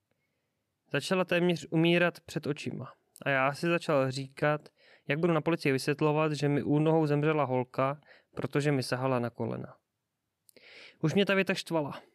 Začala téměř umírat před očima a já si začal říkat, jak budu na policii vysvětlovat, že mi u nohou zemřela holka, protože mi sahala na kolena. Už mě ta věta štvala.